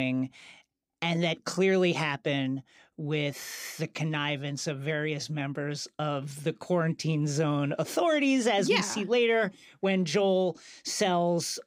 and that clearly happen with the connivance of various members of the quarantine zone authorities as yeah. we see later when joel sells